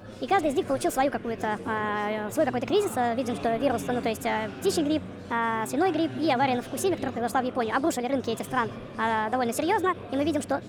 И каждый из них получил свою свой какой-то кризис. Видим, что вирус, ну то есть птичий грипп, свиной грипп и авария на фукусиме, которая произошла в Японию, обрушили рынки этих стран довольно серьезно. И мы видим, что